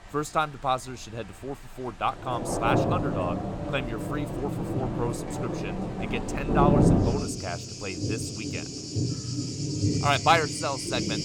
First time depositors should head to four for underdog, claim your free four for four pro subscription, and get ten dollars in bonus cash to play this weekend. All right, buy or sell segment.